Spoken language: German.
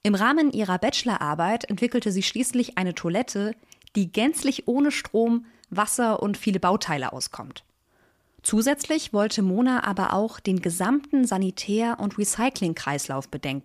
Im Rahmen ihrer Bachelorarbeit entwickelte sie schließlich eine Toilette, die gänzlich ohne Strom, Wasser und viele Bauteile auskommt. Zusätzlich wollte Mona aber auch den gesamten Sanitär- und Recycling-Kreislauf